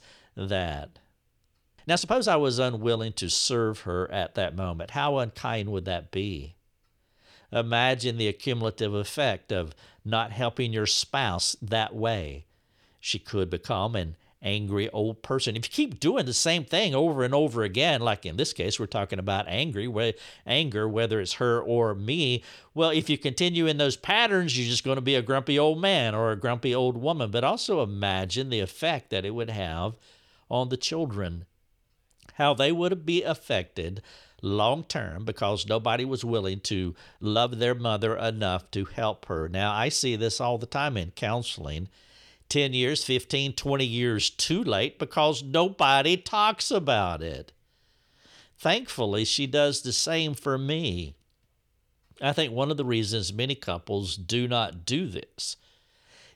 that now suppose i was unwilling to serve her at that moment how unkind would that be imagine the accumulative effect of not helping your spouse that way she could become an angry old person if you keep doing the same thing over and over again like in this case we're talking about angry anger whether it's her or me well if you continue in those patterns you're just going to be a grumpy old man or a grumpy old woman but also imagine the effect that it would have on the children. How they would be affected long term because nobody was willing to love their mother enough to help her. Now, I see this all the time in counseling 10 years, 15, 20 years too late because nobody talks about it. Thankfully, she does the same for me. I think one of the reasons many couples do not do this